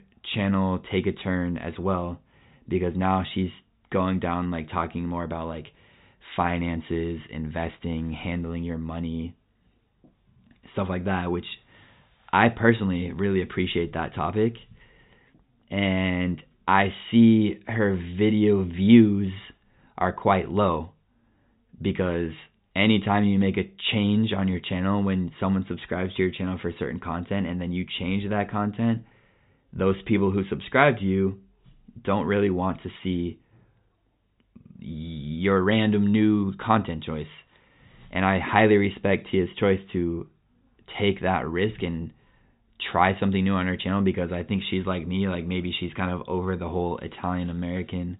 channel take a turn as well because now she's going down like talking more about like finances investing handling your money stuff like that which i personally really appreciate that topic and i see her video views are quite low because anytime you make a change on your channel when someone subscribes to your channel for certain content and then you change that content those people who subscribe to you don't really want to see your random new content choice. And I highly respect Tia's choice to take that risk and try something new on her channel because I think she's like me, like maybe she's kind of over the whole Italian American